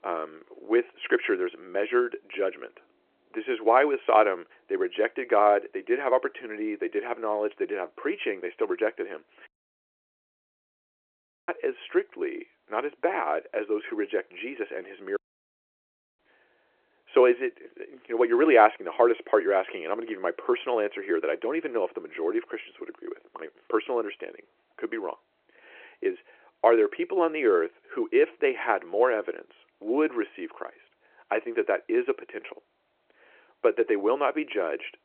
um, with scripture, there's measured judgment. This is why with Sodom they rejected God. They did have opportunity, they did have knowledge, they did have preaching, they still rejected him. not as strictly, not as bad as those who reject Jesus and his miracles So is it you know what you're really asking, the hardest part you're asking and I'm going to give you my personal answer here that I don't even know if the majority of Christians would agree with. My personal understanding could be wrong. Is are there people on the earth who if they had more evidence would receive Christ? I think that that is a potential but that they will not be judged